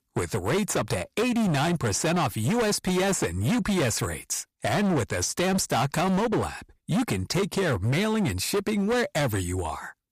With rates up to 89% off USPS and UPS rates. And with the Stamps.com mobile app, you can take care of mailing and shipping wherever you are.